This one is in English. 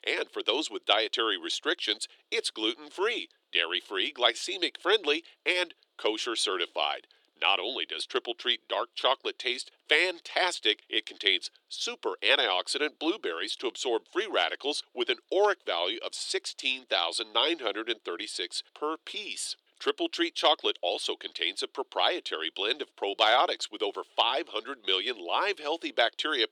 and for those with dietary restrictions, it's gluten free, dairy free, glycemic friendly, and kosher certified. Not only does Triple Treat dark chocolate taste fantastic, it contains super antioxidant blueberries to absorb free radicals with an auric value of 16,936 per piece. Triple Treat chocolate also contains a proprietary blend of probiotics with over 500 million live healthy bacteria